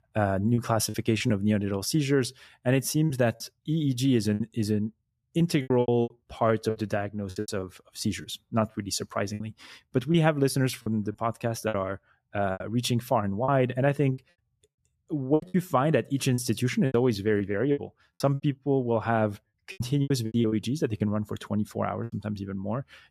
new classification of neonatal seizures, and it seems that EEG is an, is an integral part of the diagnosis of, of seizures. Not really surprisingly, but we have listeners from the podcast that are uh, reaching far and wide, and I think what you find at each institution is always very variable. Some people will have Continuous video EEGs that they can run for twenty four hours, sometimes even more.